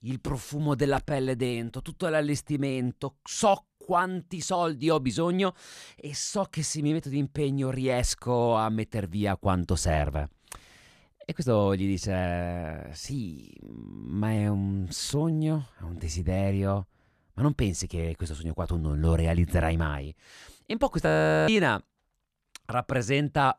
il profumo della pelle dentro, tutto l'allestimento, so quanti soldi ho bisogno e so che se mi metto di impegno riesco a metter via quanto serve. E questo gli dice: Sì, ma è un sogno, è un desiderio non pensi che questo sogno qua tu non lo realizzerai mai e un po' questa cartolina Rappresenta